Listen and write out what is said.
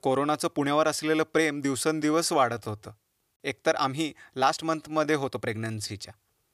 कोरोनाचं पुण्यावर असलेलं प्रेम दिवसेंदिवस वाढत होतं एकतर आम्ही लास्ट मंथमध्ये होतो प्रेग्नन्सीच्या